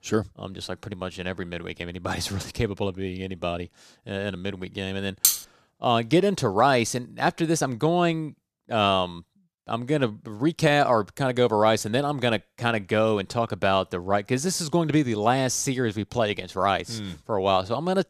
Sure, I'm um, just like pretty much in every midweek game. Anybody's really capable of beating anybody in a midweek game. And then uh, get into Rice. And after this, I'm going. Um, I'm gonna recap or kind of go over Rice, and then I'm gonna kind of go and talk about the right because this is going to be the last series we play against Rice mm. for a while. So I'm gonna